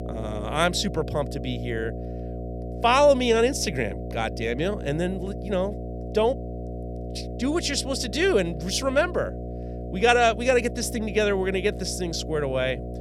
uh, I'm super pumped to be here. Follow me on Instagram, goddamn you! And then you know, don't do what you're supposed to do, and just remember, we gotta we gotta get this thing together. We're gonna get this thing squared away.